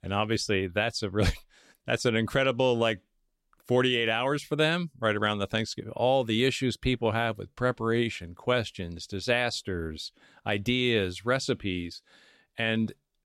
And obviously that's a really that's an incredible like 48 hours for them right around the Thanksgiving. All the issues people have with preparation, questions, disasters, ideas, recipes. And